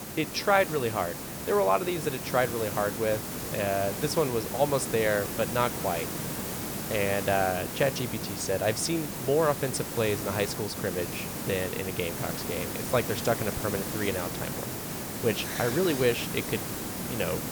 it tried really hard. There were a lot of these that it tried really hard with. Uh, this one was almost there, but not quite. And uh, ChatGPT said, I've seen more offensive plays in a high school scrimmage than in a Gamecocks game. It's like they're stuck in a permanent three and out time warp, which I really wish it could, you know,